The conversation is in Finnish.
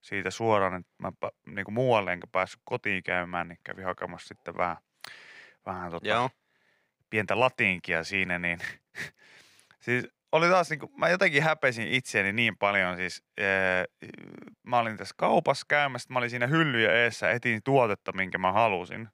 siitä suoraan, että niin mä niin muualle enkä päässyt kotiin käymään, niin kävin hakemassa sitten vähän, vähän tota, Joo. pientä latinkia siinä, niin siis oli taas niin kuin, mä jotenkin häpesin itseäni niin paljon, siis ee, mä olin tässä kaupassa käymässä, mä olin siinä hyllyjä eessä, etin tuotetta, minkä mä halusin,